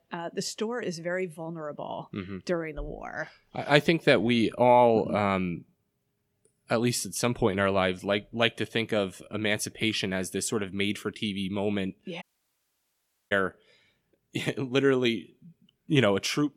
uh, the store is very vulnerable mm-hmm. during the war. I think that we all, um, at least at some point in our lives, like like to think of emancipation as this sort of made-for-TV moment, yeah. where, literally, you know, a